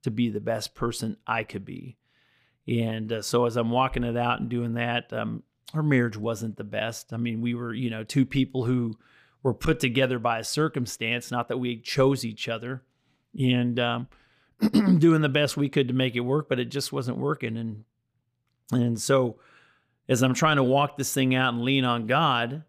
to be the best person I could be. And uh, so as I'm walking it out and doing that, um our marriage wasn't the best i mean we were you know two people who were put together by a circumstance not that we chose each other and um doing the best we could to make it work but it just wasn't working and and so as i'm trying to walk this thing out and lean on god